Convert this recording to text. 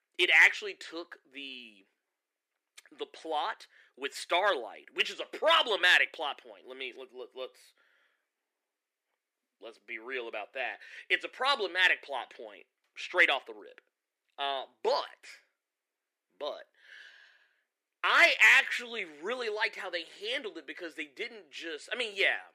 it actually took the the plot with Starlight, which is a problematic plot point. Let me let, let let's let's be real about that. It's a problematic plot point, straight off the rip. Uh, but but. I actually really liked how they handled it because they didn't just I mean yeah